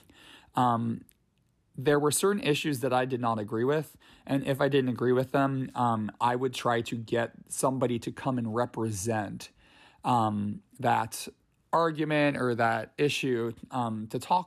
Um, there were certain issues that I did not agree with, and if I didn't agree with them, um, I would try to get somebody to come and represent um, that argument or that issue um, to